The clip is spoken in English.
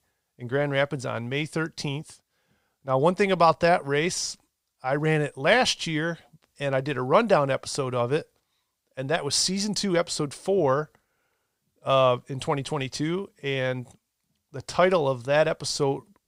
in Grand Rapids on May 13th. Now, one thing about that race, I ran it last year and I did a rundown episode of it. And that was season two, episode four uh, in 2022. And the title of that episode